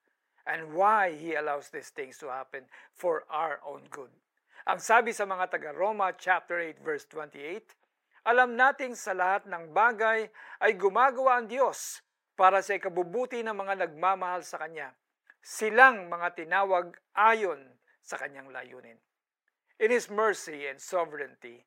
and why He allows these things to happen for our own good. Ang sabi sa mga taga-Roma, chapter 8, verse 28, alam nating sa lahat ng bagay ay gumagawa ang Diyos para sa ikabubuti ng mga nagmamahal sa kanya. Silang mga tinawag ayon sa kanyang layunin. In his mercy and sovereignty,